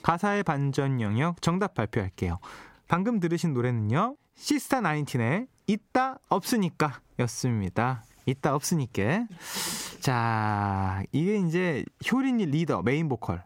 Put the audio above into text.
가사의 반전 영역 정답 발표할게요 방금 들으신 노래는요 시스타 나인틴의 있다 없으니까 였습니다 있다 없으니까 자, 이게 이제 효린이 리더, 메인 보컬